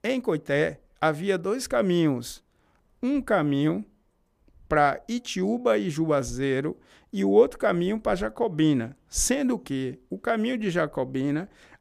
Em Coité havia dois caminhos. Um caminho para Itiúba e Juazeiro e o outro caminho para Jacobina. Sendo que o caminho de Jacobina,